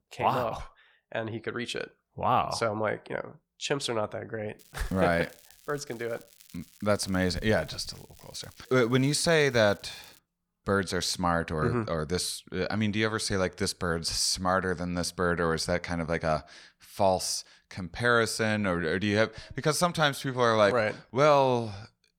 came wow. up and he could reach it. Wow! So I'm like, you know, chimps are not that great. Right. Birds can do it. That's amazing. Yeah, just a little closer. When you say that. Birds are smart, or mm-hmm. or this. I mean, do you ever say like this bird's smarter than this bird, or is that kind of like a false comparison? Or, or do you have because sometimes people are like, right. well,